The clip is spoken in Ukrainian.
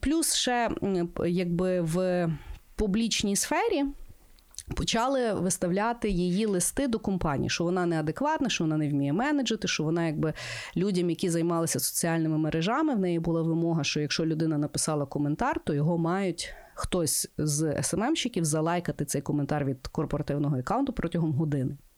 плюс ще якби в публічній сфері. Почали виставляти її листи до компанії, що вона неадекватна, що вона не вміє менеджити, що вона, якби людям, які займалися соціальними мережами, в неї була вимога, що якщо людина написала коментар, то його мають хтось з СММщиків залайкати цей коментар від корпоративного аккаунту протягом години.